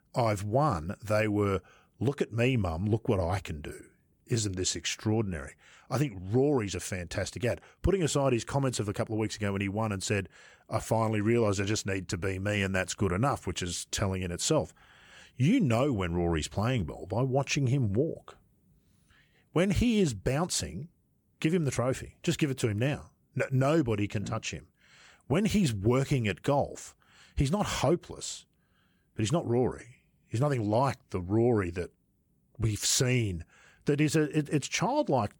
I've won, they were, look at me, mum, look what I can do. Isn't this extraordinary? I think Rory's a fantastic ad. Putting aside his comments of a couple of weeks ago when he won and said, I finally realised I just need to be me and that's good enough, which is telling in itself. You know when Rory's playing ball by watching him walk. When he is bouncing, give him the trophy. Just give it to him now. No, nobody can touch him. When he's working at golf, he's not hopeless, but he's not Rory. He's nothing like the Rory that we've seen. That is a—it's it, childlike